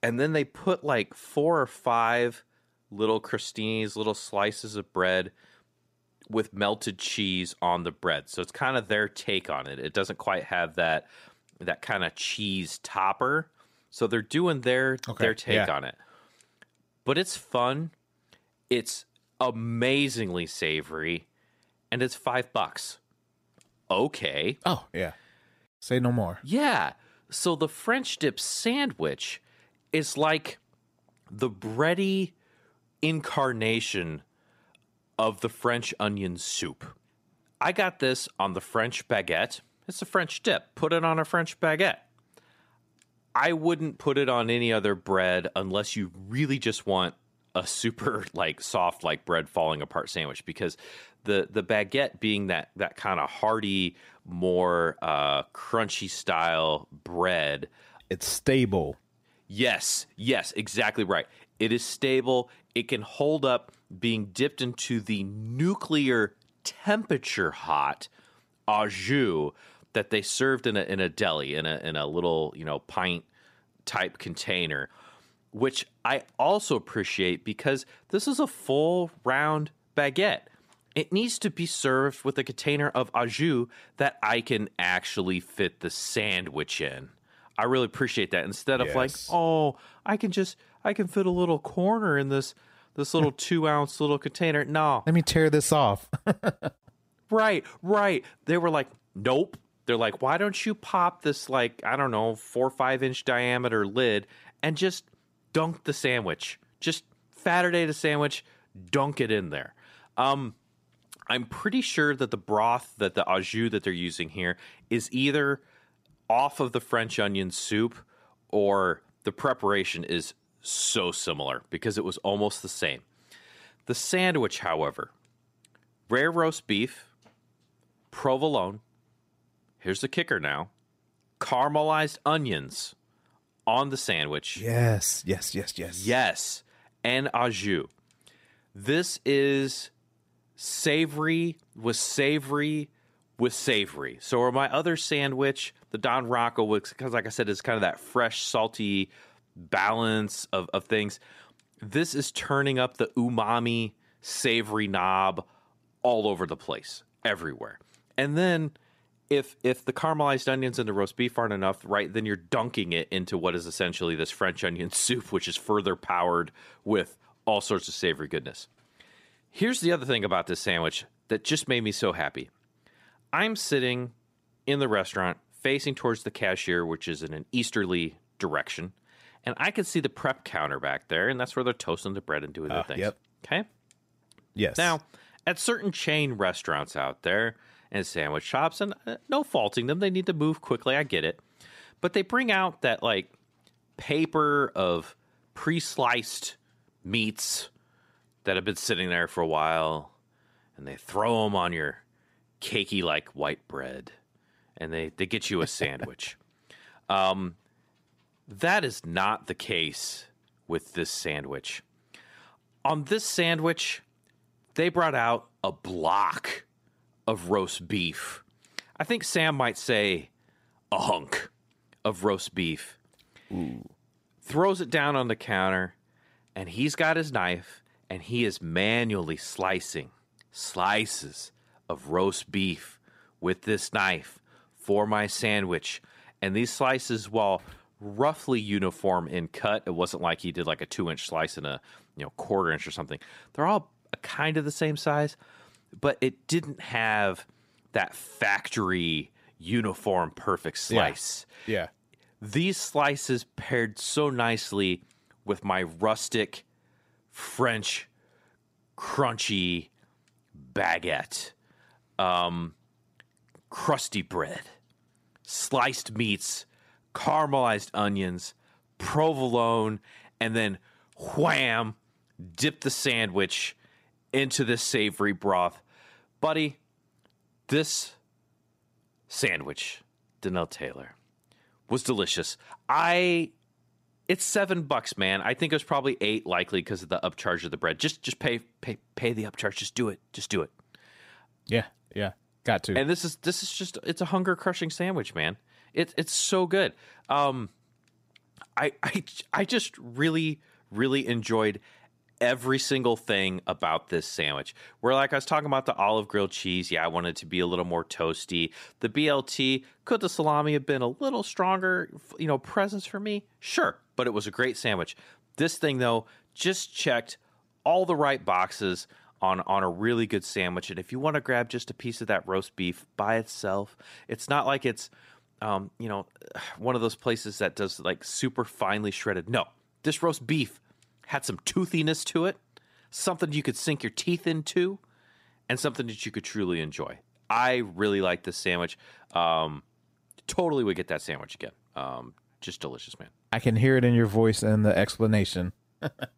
and then they put like four or five little crostinis, little slices of bread with melted cheese on the bread. So it's kind of their take on it. It doesn't quite have that that kind of cheese topper, so they're doing their okay. their take yeah. on it. But it's fun; it's amazingly savory. And it's five bucks. Okay. Oh, yeah. Say no more. Yeah. So the French dip sandwich is like the bready incarnation of the French onion soup. I got this on the French baguette. It's a French dip. Put it on a French baguette. I wouldn't put it on any other bread unless you really just want a super like soft like bread falling apart sandwich because the, the baguette being that that kind of hearty, more uh, crunchy style bread. It's stable. Yes, yes, exactly right. It is stable. It can hold up being dipped into the nuclear temperature hot au jus that they served in a, in a deli, in a in a little you know pint type container. Which I also appreciate because this is a full round baguette. It needs to be served with a container of ajou that I can actually fit the sandwich in. I really appreciate that instead of yes. like, oh, I can just I can fit a little corner in this this little two ounce little container. No, let me tear this off. right, right. They were like, nope. They're like, why don't you pop this like I don't know four or five inch diameter lid and just. Dunk the sandwich. Just fatter day the sandwich. Dunk it in there. Um, I'm pretty sure that the broth that the au jus that they're using here is either off of the French onion soup or the preparation is so similar because it was almost the same. The sandwich, however, rare roast beef, provolone. Here's the kicker now: caramelized onions. On the sandwich. Yes, yes, yes, yes. Yes. And ajou. This is savory with savory with savory. So or my other sandwich, the Don Rocco, because like I said, it's kind of that fresh, salty balance of, of things. This is turning up the umami savory knob all over the place, everywhere. And then if, if the caramelized onions and the roast beef aren't enough, right? Then you're dunking it into what is essentially this French onion soup, which is further powered with all sorts of savory goodness. Here's the other thing about this sandwich that just made me so happy. I'm sitting in the restaurant facing towards the cashier, which is in an easterly direction, and I can see the prep counter back there, and that's where they're toasting the bread and doing uh, the things. Yep. Okay. Yes. Now, at certain chain restaurants out there. And sandwich shops, and no faulting them. They need to move quickly. I get it, but they bring out that like paper of pre-sliced meats that have been sitting there for a while, and they throw them on your cakey like white bread, and they they get you a sandwich. um, that is not the case with this sandwich. On this sandwich, they brought out a block. Of roast beef. I think Sam might say a hunk of roast beef. Ooh. Throws it down on the counter, and he's got his knife, and he is manually slicing slices of roast beef with this knife for my sandwich. And these slices, while roughly uniform in cut, it wasn't like he did like a two-inch slice and a you know quarter-inch or something, they're all a kind of the same size. But it didn't have that factory uniform perfect slice. Yeah. yeah. These slices paired so nicely with my rustic French crunchy baguette. Um, crusty bread, sliced meats, caramelized onions, provolone, and then wham dip the sandwich into this savory broth buddy this sandwich Danelle taylor was delicious i it's seven bucks man i think it was probably eight likely because of the upcharge of the bread just just pay, pay pay the upcharge just do it just do it yeah yeah got to and this is this is just it's a hunger-crushing sandwich man it's it's so good um, I, I i just really really enjoyed every single thing about this sandwich. We're like I was talking about the olive grilled cheese. Yeah, I wanted it to be a little more toasty. The BLT could the salami have been a little stronger, you know, presence for me. Sure, but it was a great sandwich. This thing though just checked all the right boxes on on a really good sandwich and if you want to grab just a piece of that roast beef by itself, it's not like it's um, you know, one of those places that does like super finely shredded. No. This roast beef had some toothiness to it, something you could sink your teeth into, and something that you could truly enjoy. I really like this sandwich. Um Totally would get that sandwich again. Um, just delicious, man. I can hear it in your voice and the explanation.